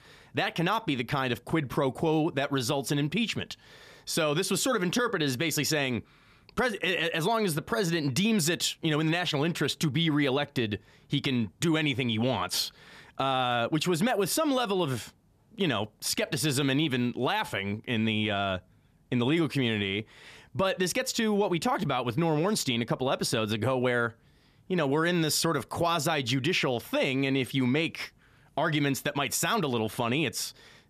that cannot be the kind of quid pro quo that results in impeachment." So this was sort of interpreted as basically saying, pres- as long as the president deems it, you know, in the national interest to be reelected, he can do anything he wants, uh, which was met with some level of, you know, skepticism and even laughing in the uh, in the legal community. But this gets to what we talked about with Norm Warnstein a couple episodes ago, where, you know, we're in this sort of quasi judicial thing, and if you make arguments that might sound a little funny, it's